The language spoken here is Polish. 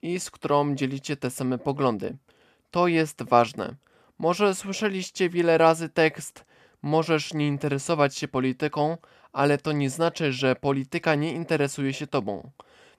i z którą dzielicie te same poglądy. To jest ważne. Może słyszeliście wiele razy tekst, możesz nie interesować się polityką. Ale to nie znaczy, że polityka nie interesuje się tobą.